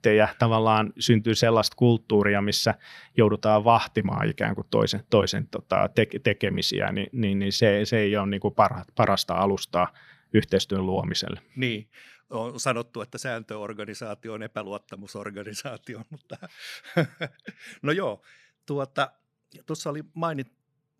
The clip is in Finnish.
tavallaan syntyy sellaista kulttuuria, missä joudutaan vahtimaan ikään kuin toisen, toisen tota te- tekemisiä, niin ni- se, se ei ole niin kuin parha- parasta alustaa yhteistyön luomiselle. Niin, on sanottu, että sääntöorganisaatio on epäluottamusorganisaatio, mutta no joo, tuota, tuossa oli mainit-